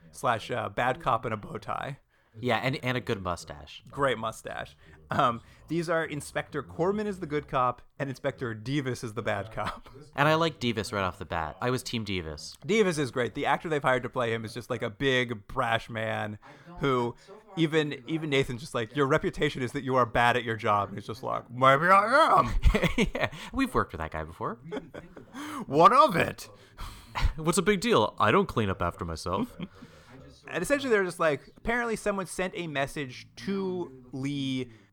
slash uh, bad cop in a bow tie. Yeah, and and a good mustache. Great mustache. Um, these are Inspector Corman is the good cop, and Inspector Davis is the bad cop. And I like Divas right off the bat. I was Team Divas. Divas is great. The actor they've hired to play him is just like a big brash man who even even Nathan's just like, your reputation is that you are bad at your job. And he's just like, Maybe I am. yeah, we've worked with that guy before. what of it? What's a big deal? I don't clean up after myself. and essentially they're just like, apparently someone sent a message to Lee.